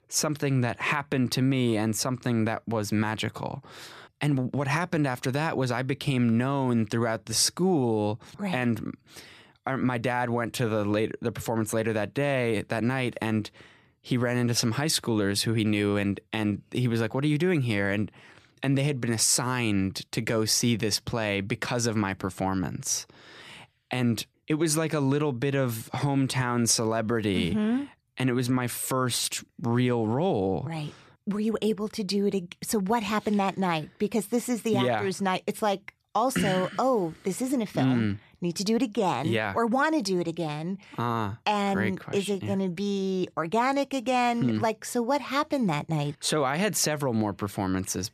something that happened to me and something that was magical. And what happened after that was I became known throughout the school. Right. And my dad went to the late, the performance later that day, that night, and he ran into some high schoolers who he knew. And, and he was like, What are you doing here? And, and they had been assigned to go see this play because of my performance. And it was like a little bit of hometown celebrity. Mm-hmm. And it was my first real role. Right. Were you able to do it again? So, what happened that night? Because this is the actor's yeah. night. It's like also, oh, this isn't a film. Mm. Need to do it again. Yeah. Or want to do it again. Uh, and great is it yeah. going to be organic again? Hmm. Like, so what happened that night? So, I had several more performances,